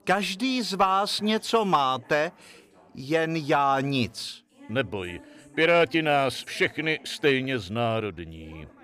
Každý z vás něco máte, jen já nic. Neboj, piráti nás všechny stejně znárodní.